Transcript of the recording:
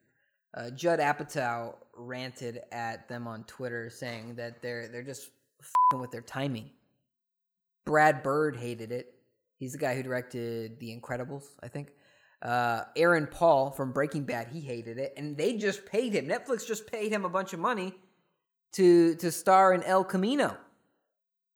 uh, judd apatow ranted at them on twitter saying that they're they're just with their timing brad bird hated it he's the guy who directed the incredibles i think uh aaron paul from breaking bad he hated it and they just paid him netflix just paid him a bunch of money to to star in el camino